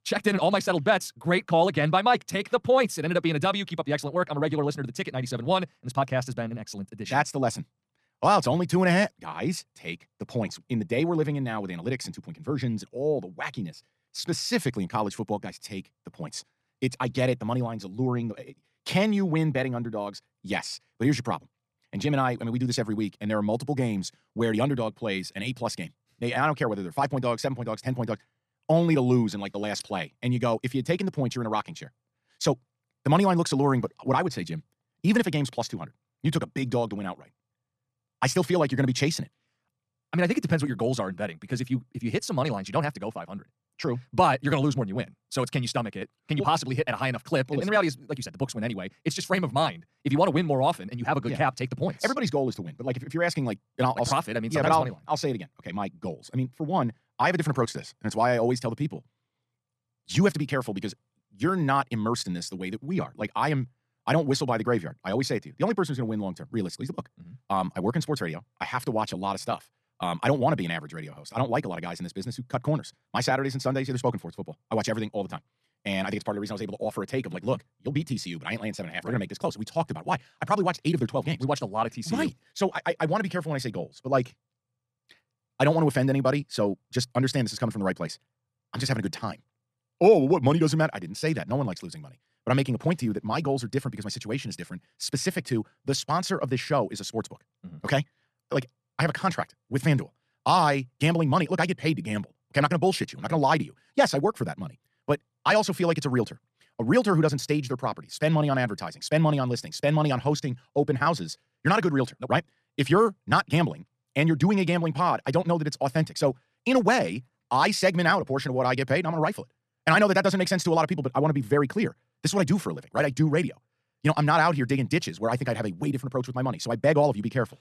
Checked in and all my settled bets. Great call again by Mike. Take the points. It ended up being a W. Keep up the excellent work. I'm a regular listener to The Ticket 97 and this podcast has been an excellent addition. That's the lesson. Well, it's only two and a half. Guys, take the points. In the day we're living in now with analytics and two point conversions and all the wackiness, specifically in college football, guys, take the points. It's, I get it. The money line's alluring. The, it, can you win betting underdogs? Yes. But here's your problem. And Jim and I, I mean, we do this every week, and there are multiple games where the underdog plays an A-plus game. They, and I don't care whether they're five-point dogs, seven-point dogs, 10-point dogs, only to lose in like the last play. And you go, if you had taken the points, you're in a rocking chair. So, the money line looks alluring but what i would say jim even if a game's plus 200 you took a big dog to win outright i still feel like you're going to be chasing it i mean i think it depends what your goals are in betting because if you if you hit some money lines you don't have to go 500 true but you're going to lose more than you win so it's can you stomach it can well, you possibly hit at a high enough clip well, and, and the reality is like you said the books win anyway it's just frame of mind if you want to win more often, and you have a good yeah. cap, take the points. Everybody's goal is to win, but like if, if you're asking like, and I'll like profit. I'll, I mean, yeah, but i I'll, I'll say it again. Okay, my goals. I mean, for one, I have a different approach to this, and it's why I always tell the people you have to be careful because you're not immersed in this the way that we are. Like I am, I don't whistle by the graveyard. I always say it to you. The only person who's going to win long term, realistically, is the book. Um, I work in sports radio. I have to watch a lot of stuff. Um, I don't want to be an average radio host. I don't like a lot of guys in this business who cut corners. My Saturdays and Sundays, yeah, they're spoken for. It's football. I watch everything all the time. And I think it's part of the reason I was able to offer a take of like, mm-hmm. look, you'll beat TCU, but I ain't laying seven and a half. We're going to make this close. And we talked about it. Why? I probably watched eight of their 12 games. We watched a lot of TCU. Right. So I, I, I want to be careful when I say goals, but like, I don't want to offend anybody. So just understand this is coming from the right place. I'm just having a good time. Oh, well, what? Money doesn't matter. I didn't say that. No one likes losing money. But I'm making a point to you that my goals are different because my situation is different, specific to the sponsor of this show is a sports book. Mm-hmm. Okay. Like I have a contract with FanDuel. I gambling money. Look, I get paid to gamble. I'm not going to bullshit you. I'm not going to lie to you. Yes, I work for that money, but I also feel like it's a realtor. A realtor who doesn't stage their property, spend money on advertising, spend money on listings, spend money on hosting open houses, you're not a good realtor, nope. right? If you're not gambling and you're doing a gambling pod, I don't know that it's authentic. So, in a way, I segment out a portion of what I get paid and I'm going to rifle it. And I know that that doesn't make sense to a lot of people, but I want to be very clear. This is what I do for a living, right? I do radio. You know, I'm not out here digging ditches where I think I'd have a way different approach with my money. So I beg all of you be careful.